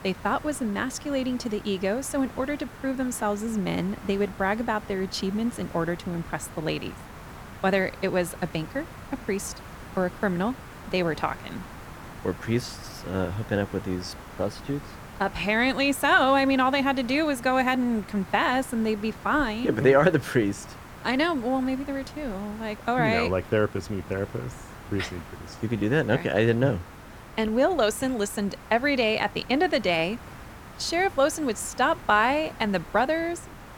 they thought was emasculating to the ego so in order to prove themselves as men they would brag about their achievements in order to impress the ladies whether it was a banker, a priest, or a criminal, they were talking. Were priests uh, hooking up with these prostitutes? Apparently so. I mean, all they had to do was go ahead and confess and they'd be fine. Yeah, but they are the priest. I know. Well, maybe there were two. Like, all right. You know, like therapists need therapists. Priests need priests. you could do that? All okay, right. I didn't know. And Will Losen listened every day. At the end of the day, Sheriff Losen would stop by and the brothers